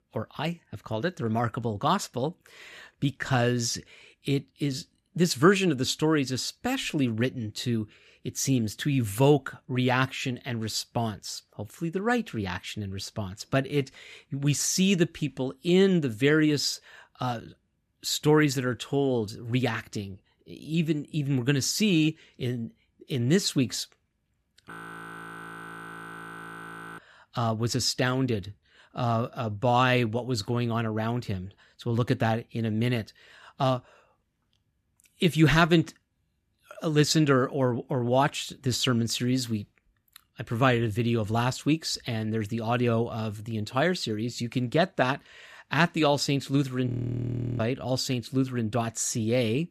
or I have called it, the remarkable gospel because it is. This version of the story is especially written to, it seems, to evoke reaction and response. Hopefully, the right reaction and response. But it, we see the people in the various uh, stories that are told reacting. Even, even we're going to see in in this week's uh, was astounded uh, uh, by what was going on around him. So we'll look at that in a minute. Uh, if you haven't listened or, or or watched this sermon series, we I provided a video of last week's and there's the audio of the entire series. You can get that at the All Saints Lutheran website, AllSaintsLutheran.ca,